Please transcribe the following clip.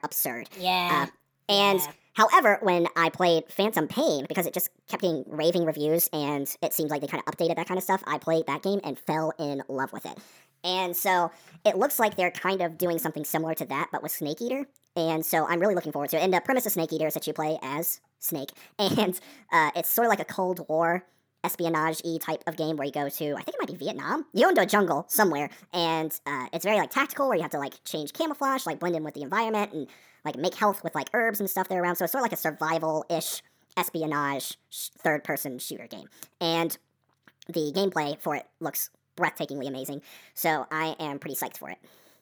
absurd. Yeah. Uh, and, yeah. however, when I played Phantom Pain because it just kept getting raving reviews, and it seems like they kind of updated that kind of stuff, I played that game and fell in love with it. And so, it looks like they're kind of doing something similar to that, but with Snake Eater. And so I'm really looking forward to it. And the uh, premise of Snake Eater is that you play as Snake. And uh, it's sort of like a Cold War espionage-y type of game where you go to, I think it might be Vietnam. You go into a jungle somewhere. And uh, it's very, like, tactical where you have to, like, change camouflage. Like, blend in with the environment. And, like, make health with, like, herbs and stuff there around. So it's sort of like a survival-ish espionage Third person shooter game, and the gameplay for it looks breathtakingly amazing. So, I am pretty psyched for it,